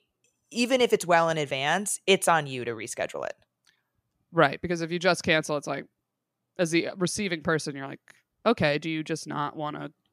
even if it's well in advance it's on you to reschedule it right because if you just cancel it's like as the receiving person you're like okay do you just not want to